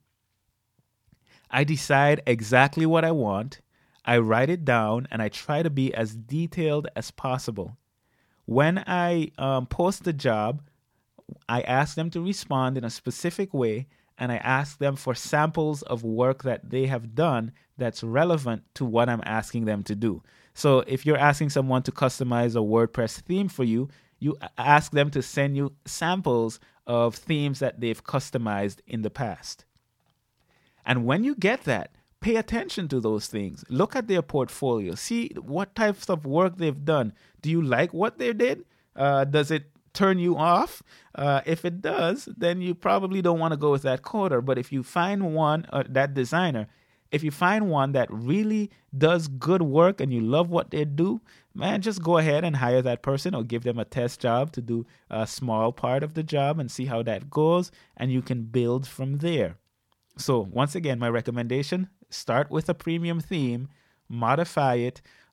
I decide exactly what I want, I write it down, and I try to be as detailed as possible. When I um, post the job, I ask them to respond in a specific way. And I ask them for samples of work that they have done that's relevant to what I'm asking them to do. So, if you're asking someone to customize a WordPress theme for you, you ask them to send you samples of themes that they've customized in the past. And when you get that, pay attention to those things. Look at their portfolio. See what types of work they've done. Do you like what they did? Uh, does it Turn you off. Uh, if it does, then you probably don't want to go with that coder. But if you find one, uh, that designer, if you find one that really does good work and you love what they do, man, just go ahead and hire that person or give them a test job to do a small part of the job and see how that goes. And you can build from there. So, once again, my recommendation start with a premium theme, modify it.